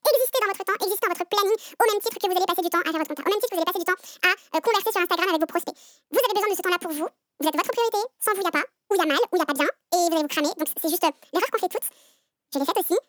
existez dans votre temps, existez dans votre planning, au même titre que vous allez passer du temps à faire votre contact, au même titre que vous allez passer du temps à euh, converser sur Instagram avec vos prospects. Vous avez besoin de ce temps-là pour vous. Vous êtes votre priorité. Sans vous, il n'y a pas. Ou il y a mal, ou il n'y a pas bien. Et vous allez vous cramer. Donc, c'est juste l'erreur qu'on fait toutes. Je l'ai faite aussi.